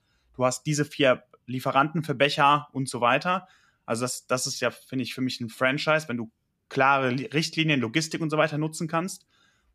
du hast diese vier Lieferanten für Becher und so weiter. Also das, das ist ja, finde ich, für mich ein Franchise, wenn du klare L- Richtlinien, Logistik und so weiter nutzen kannst.